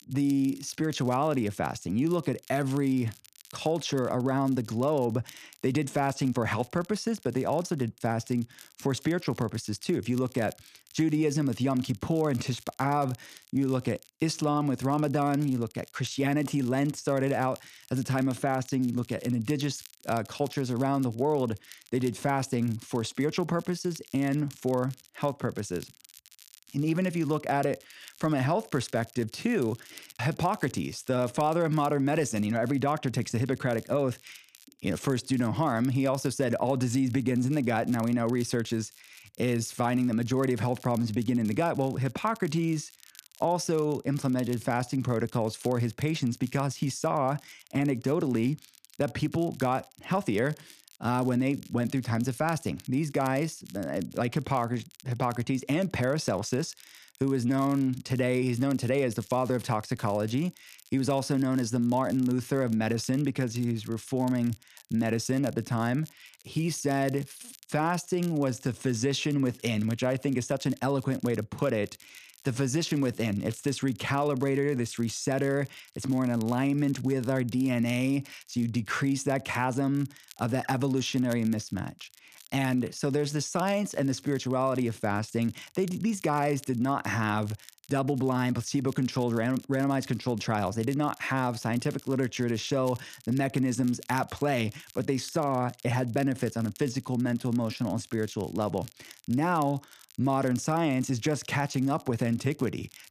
the spirituality of fasting. You look at every culture around the globe they did fasting for health purposes but they also did fasting for spiritual purposes too if you look at judaism with yom kippur and Av, you look at islam with ramadan you look at christianity lent started out as a time of fasting you look at in indigenous uh, cultures around the world they did fasting for spiritual purposes and for health purposes and even if you look at it from a health perspective, too, Hippocrates, the father of modern medicine, you know, every doctor takes the Hippocratic oath, you know, first do no harm. He also said all disease begins in the gut. Now we know research is, is finding the majority of health problems begin in the gut. Well, Hippocrates also implemented fasting protocols for his patients because he saw anecdotally that people got healthier. Uh, when they went through times of fasting. These guys, like Hippocr- Hippocrates and Paracelsus, who is known today, he's known today as the father of toxicology. He was also known as the Martin Luther of medicine because he's reforming medicine at the time. He said, fasting was the physician within, which I think is such an eloquent way to put it. The physician within—it's this recalibrator, this resetter. It's more in alignment with our DNA, so you decrease that chasm of that evolutionary mismatch. And so there's the science and the spirituality of fasting. They, these guys did not have double-blind, placebo-controlled, randomized-controlled trials. They did not have scientific literature to show the mechanisms at play, but they saw it had benefits on a physical, mental, emotional, and spiritual level. Now. Modern science is just catching up with antiquity.